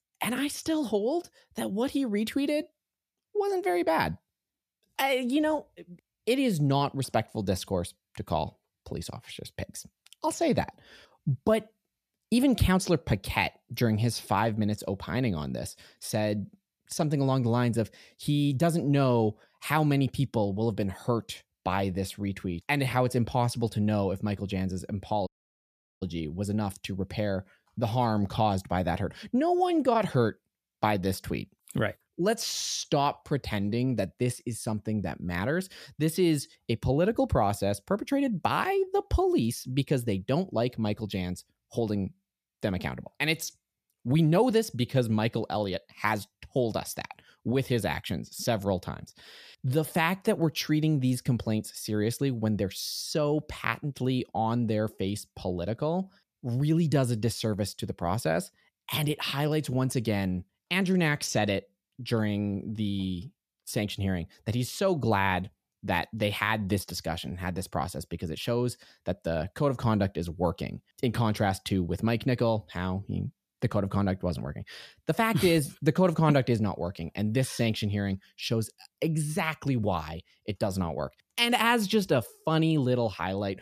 And I still hold that what he retweeted wasn't very bad. I, you know, it is not respectful discourse to call. Police officers' pigs. I'll say that. But even Counselor Paquette, during his five minutes opining on this, said something along the lines of he doesn't know how many people will have been hurt by this retweet and how it's impossible to know if Michael Jans's apology was enough to repair the harm caused by that hurt. No one got hurt by this tweet. Right. Let's stop pretending that this is something that matters. This is a political process perpetrated by the police because they don't like Michael Jans holding them accountable. And it's, we know this because Michael Elliott has told us that with his actions several times. The fact that we're treating these complaints seriously when they're so patently on their face political really does a disservice to the process. And it highlights once again, Andrew Knack said it. During the sanction hearing, that he's so glad that they had this discussion, had this process, because it shows that the code of conduct is working, in contrast to with Mike Nickel, how he, the code of conduct wasn't working. The fact is, the code of conduct is not working, and this sanction hearing shows exactly why it does not work. And as just a funny little highlight,